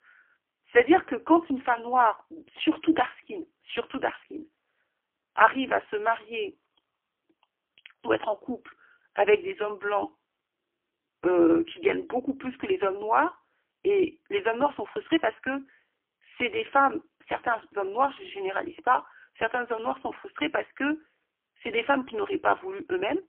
c'est-à-dire que quand une femme noire, surtout d'Arskine, surtout Darskin, arrive à se marier ou être en couple avec des hommes blancs euh, qui gagnent beaucoup plus que les hommes noirs. Et les hommes noirs sont frustrés parce que c'est des femmes, certains hommes noirs, je ne généralise pas, certains hommes noirs sont frustrés parce que c'est des femmes qui n'auraient pas voulu eux-mêmes,